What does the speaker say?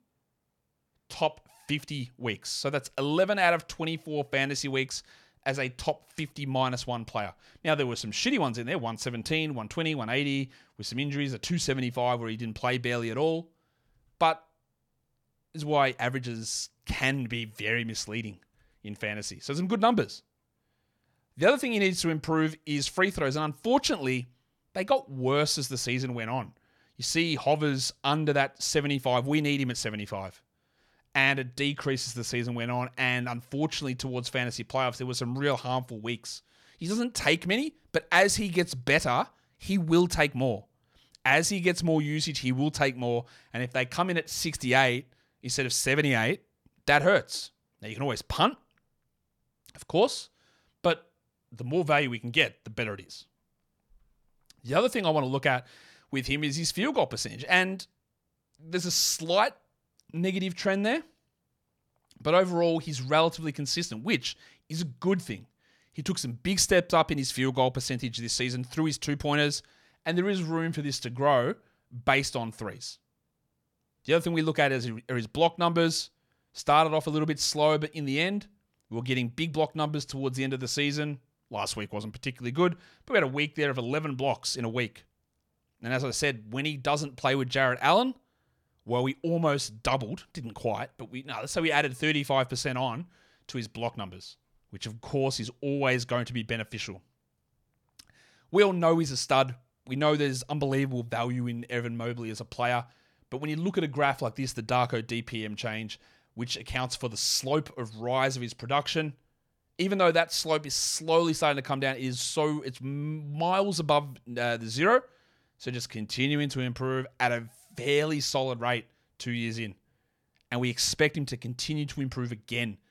top fifty weeks. So that's eleven out of twenty-four fantasy weeks as a top fifty minus one player. Now there were some shitty ones in there, 117, 120, 180 with some injuries, a 275 where he didn't play barely at all. But this is why averages can be very misleading in fantasy. So some good numbers. The other thing he needs to improve is free throws, and unfortunately, they got worse as the season went on. You see he Hovers under that 75. We need him at 75. And it decreases the season went on and unfortunately towards fantasy playoffs there were some real harmful weeks. He doesn't take many, but as he gets better, he will take more. As he gets more usage, he will take more, and if they come in at 68 instead of 78, that hurts. Now you can always punt. Of course, but the more value we can get, the better it is. The other thing I want to look at with him is his field goal percentage and there's a slight negative trend there but overall he's relatively consistent which is a good thing he took some big steps up in his field goal percentage this season through his two pointers and there is room for this to grow based on threes the other thing we look at is are his block numbers started off a little bit slow but in the end we we're getting big block numbers towards the end of the season last week wasn't particularly good but we had a week there of 11 blocks in a week and as I said, when he doesn't play with Jared Allen, well, we almost doubled, didn't quite, but we now let's say so we added thirty-five percent on to his block numbers, which of course is always going to be beneficial. We all know he's a stud. We know there's unbelievable value in Evan Mobley as a player. But when you look at a graph like this, the Darko DPM change, which accounts for the slope of rise of his production, even though that slope is slowly starting to come down, is so it's miles above uh, the zero. So, just continuing to improve at a fairly solid rate two years in. And we expect him to continue to improve again